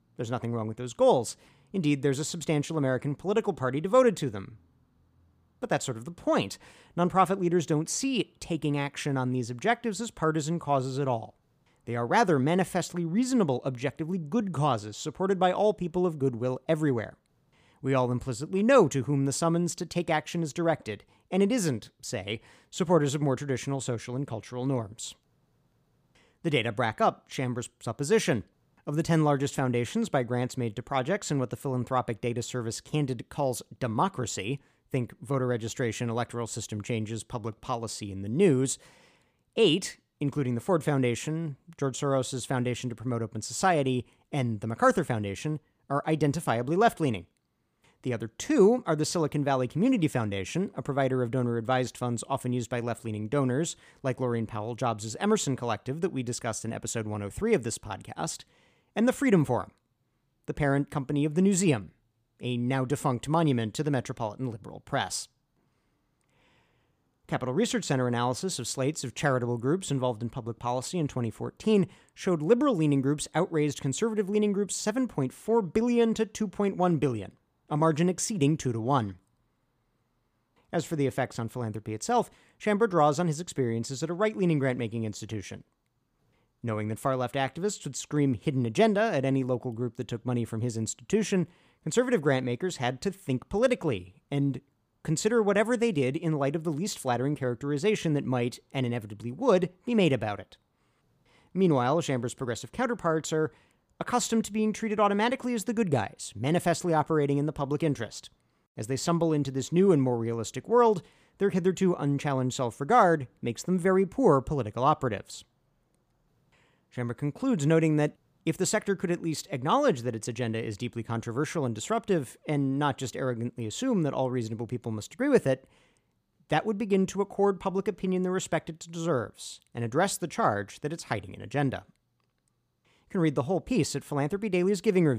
There's nothing wrong with those goals. Indeed, there's a substantial American political party devoted to them. But that's sort of the point. Nonprofit leaders don't see taking action on these objectives as partisan causes at all. They are rather manifestly reasonable, objectively good causes supported by all people of goodwill everywhere. We all implicitly know to whom the summons to take action is directed, and it isn't, say, supporters of more traditional social and cultural norms. The data back up Chambers' supposition. Of the ten largest foundations by grants made to projects in what the philanthropic data service Candid calls democracy—think voter registration, electoral system changes, public policy, in the news—eight, including the Ford Foundation, George Soros' Foundation to Promote Open Society, and the MacArthur Foundation, are identifiably left-leaning. The other two are the Silicon Valley Community Foundation, a provider of donor-advised funds often used by left-leaning donors, like Lorraine Powell Jobs' Emerson Collective that we discussed in episode 103 of this podcast— And the Freedom Forum, the parent company of the museum, a now defunct monument to the Metropolitan Liberal Press. Capital Research Center analysis of slates of charitable groups involved in public policy in 2014 showed liberal leaning groups outraised conservative leaning groups 7.4 billion to 2.1 billion, a margin exceeding 2 to 1. As for the effects on philanthropy itself, Chamber draws on his experiences at a right-leaning grant-making institution. Knowing that far left activists would scream hidden agenda at any local group that took money from his institution, conservative grantmakers had to think politically and consider whatever they did in light of the least flattering characterization that might, and inevitably would, be made about it. Meanwhile, Chamber's progressive counterparts are accustomed to being treated automatically as the good guys, manifestly operating in the public interest. As they stumble into this new and more realistic world, their hitherto unchallenged self regard makes them very poor political operatives. Schrammer concludes noting that if the sector could at least acknowledge that its agenda is deeply controversial and disruptive, and not just arrogantly assume that all reasonable people must agree with it, that would begin to accord public opinion the respect it deserves and address the charge that it's hiding an agenda. You can read the whole piece at Philanthropy Daily's Giving